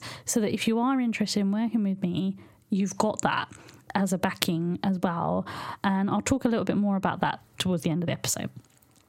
so that if you are interested in working with me, You've got that as a backing as well. And I'll talk a little bit more about that towards the end of the episode.